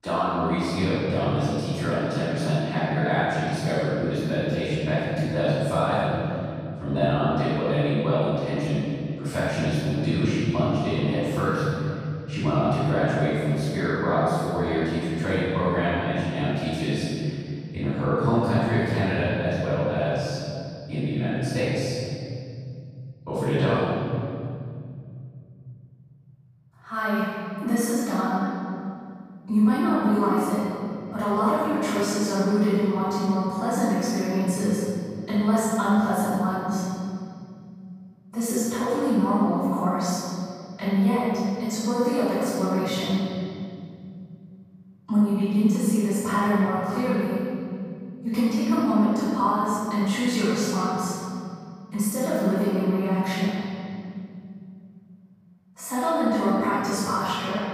dawn mauricio dawn is a teacher on the 10% happier app she discovered buddhist meditation back in 2005 and from then on did what any well-intentioned perfectionist would do she plunged in headfirst she went on to graduate from spirit rocks four-year teacher training program and she now teaches in her home country of canada as well as in the united states over to dawn hi this is Dawn. You might not realize it, but a lot of your choices are rooted in wanting more pleasant experiences and less unpleasant ones. This is totally normal, of course, and yet it's worthy of exploration. When you begin to see this pattern more clearly, you can take a moment to pause and choose your response instead of living in reaction. Settle into a practice posture